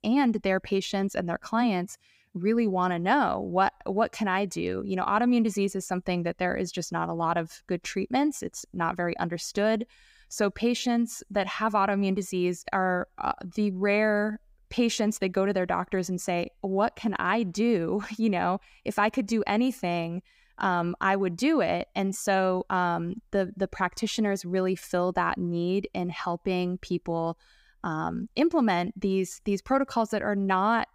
and their patients and their clients. Really want to know what what can I do? You know, autoimmune disease is something that there is just not a lot of good treatments. It's not very understood, so patients that have autoimmune disease are uh, the rare patients that go to their doctors and say, "What can I do? You know, if I could do anything, um, I would do it." And so um, the the practitioners really fill that need in helping people. Um, implement these these protocols that are not